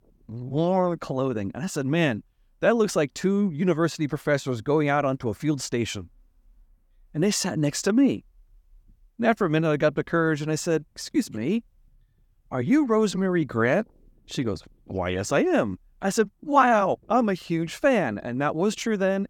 wore clothing, and I said, "Man, that looks like two university professors going out onto a field station." And they sat next to me. And after a minute, I got the courage and I said, "Excuse me, are you Rosemary Grant?" She goes, "Why, yes, I am." I said, "Wow, I'm a huge fan." And that was true then,